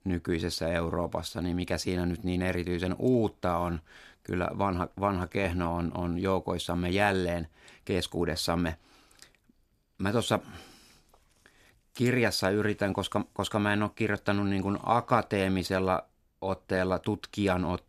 nykyisessä Euroopassa, niin mikä siinä nyt niin erityisen uutta on. Kyllä vanha, vanha kehno on, on, joukoissamme jälleen keskuudessamme. Mä tuossa kirjassa yritän, koska, koska, mä en ole kirjoittanut niin kuin akateemisella otteella, tutkijan